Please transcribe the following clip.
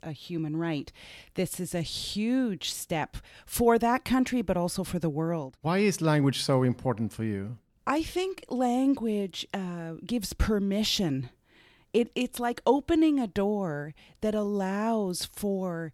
a human right. This is a huge step for that country, but also for the world. Why is language so important for you? I think language uh, gives permission. It it's like opening a door that allows for